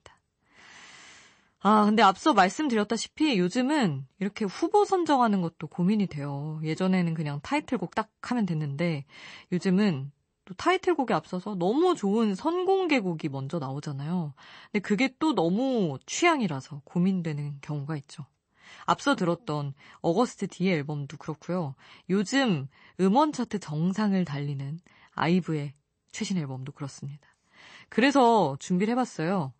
아, 근데 앞서 말씀드렸다시피 요즘은 이렇게 후보 선정하는 것도 고민이 돼요. 예전에는 그냥 타이틀곡 딱 하면 됐는데 요즘은 타이틀곡에 앞서서 너무 좋은 선공개곡이 먼저 나오잖아요. 근데 그게 또 너무 취향이라서 고민되는 경우가 있죠. 앞서 들었던 어거스트 디의 앨범도 그렇고요. 요즘 음원 차트 정상을 달리는 아이브의 최신 앨범도 그렇습니다. 그래서 준비를 해봤어요.